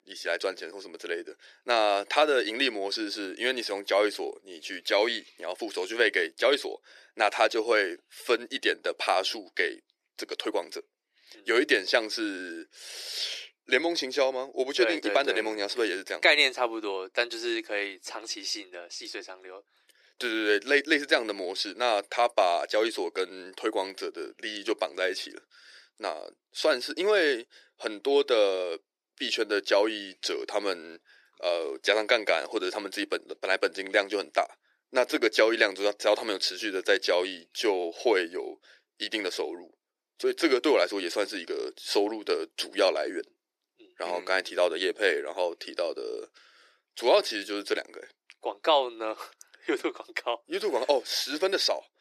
一起来赚钱或什么之类的。那它的盈利模式是因为你使用交易所，你去交易，你要付手续费给交易所，那它就会分一点的爬数给这个推广者，有一点像是联盟行销吗？我不确定一般的联盟行销是不是也是这样，对对对概念差不多，但就是可以长期性的细水长流。对对对，类类似这样的模式，那他把交易所跟推广者的利益就绑在一起了。那算是因为很多的币圈的交易者，他们呃加上杠杆或者是他们自己本本来本金量就很大，那这个交易量只要只要他们有持续的在交易，就会有一定的收入。所以这个对我来说也算是一个收入的主要来源。嗯，然后刚才提到的业配，然后提到的主要其实就是这两个广、欸、告呢。YouTube 广告 ，YouTube 广告哦，十分的少